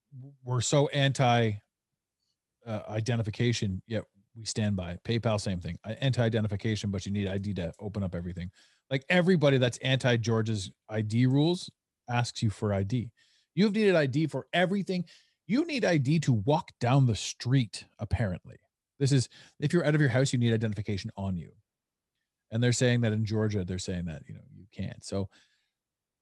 we're so uh, anti-identification. Yet we stand by PayPal. Same thing, anti-identification. But you need ID to open up everything. Like everybody that's anti-Georgia's ID rules asks you for ID. You've needed ID for everything. You need ID to walk down the street. Apparently, this is if you're out of your house, you need identification on you. And they're saying that in Georgia, they're saying that you know you can't. So